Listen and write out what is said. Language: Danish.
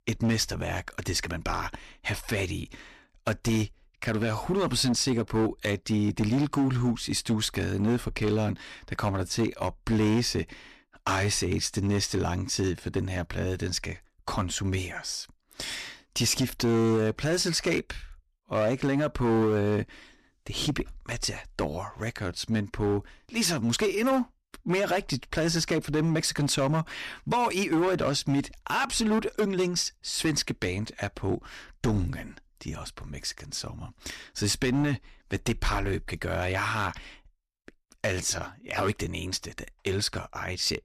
et mesterværk og det skal man bare have fat i og det kan du være 100% sikker på, at i det lille gule hus i Stusgade, nede for kælderen der kommer der til at blæse Ice Age det næste lange tid for den her plade, den skal konsumeres De skiftede skiftet pladeselskab og ikke længere på øh, det hippie Matador Records, men på lige måske endnu mere rigtigt pladeselskab for dem, Mexican Summer, hvor i øvrigt også mit absolut yndlings svenske band er på Dungen. De er også på Mexican Summer. Så det er spændende, hvad det parløb kan gøre. Jeg har Altså, jeg er jo ikke den eneste, der elsker